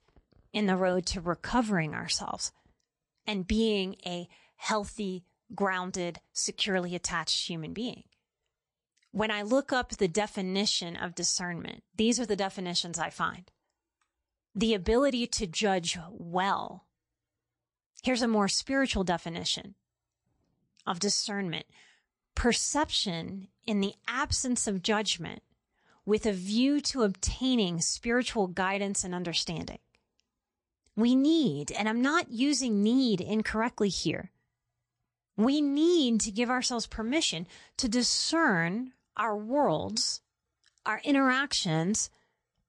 in the road to recovering ourselves and being a healthy, grounded, securely attached human being. When I look up the definition of discernment, these are the definitions I find. The ability to judge well. Here's a more spiritual definition of discernment perception in the absence of judgment with a view to obtaining spiritual guidance and understanding. We need, and I'm not using need incorrectly here, we need to give ourselves permission to discern our worlds, our interactions.